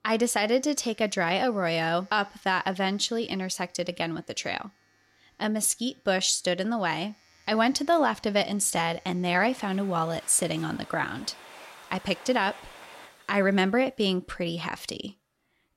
I decided to take a dry arroyo up that eventually intersected again with the trail. A mesquite bush stood in the way. I went to the left of it instead, and there I found a wallet sitting on the ground. I picked it up. I remember it being pretty hefty.